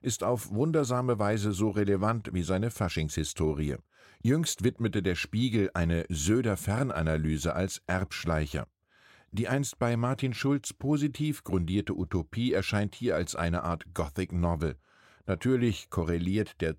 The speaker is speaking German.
ist auf wundersame Weise so relevant wie seine Faschingshistorie. Jüngst widmete der Spiegel eine Söder Fernanalyse als Erbschleicher. Die einst bei Martin Schulz positiv grundierte Utopie erscheint hier als eine Art Gothic Novel. Natürlich korreliert der